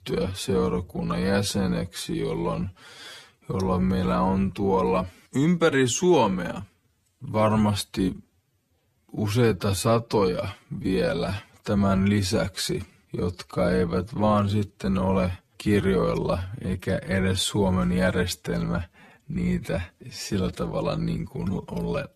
seurakunnan jäseneksi, jolloin, jolloin meillä on tuolla ympäri Suomea varmasti useita satoja vielä tämän lisäksi, jotka eivät vaan sitten ole kirjoilla eikä edes Suomen järjestelmä niitä sillä tavalla niin kuin ole